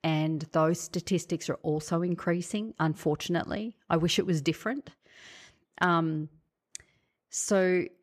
and those statistics are also increasing. Unfortunately, I wish it was different. Um, so,